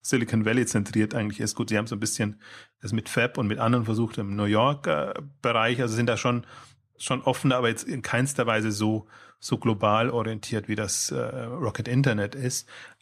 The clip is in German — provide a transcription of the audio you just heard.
Silicon Valley zentriert eigentlich ist. Gut, sie haben so ein bisschen das mit Fab und mit anderen versucht im New Yorker Bereich, also sind da schon schon offen, aber jetzt in keinster Weise so so global orientiert wie das äh, Rocket Internet ist.